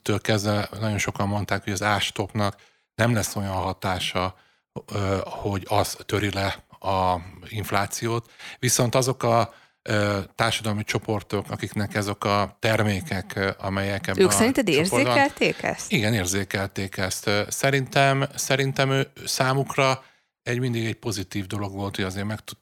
kezdve nagyon sokan mondták, hogy az ástopnak nem lesz olyan hatása, hogy az töri le a inflációt. Viszont azok a társadalmi csoportok, akiknek ezok a termékek, amelyek Ők ebben Szerinted a érzékelték ezt? Igen érzékelték ezt. Szerintem szerintem ő számukra egy mindig egy pozitív dolog volt, hogy azért meg